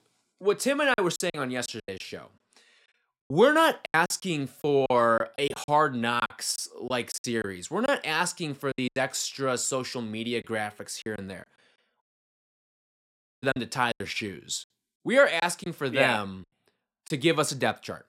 what Tim and I were saying on yesterday's show, we're not asking for a hard knocks like series. We're not asking for these extra social media graphics here and there. for them to tie their shoes. We are asking for them yeah. to give us a depth chart,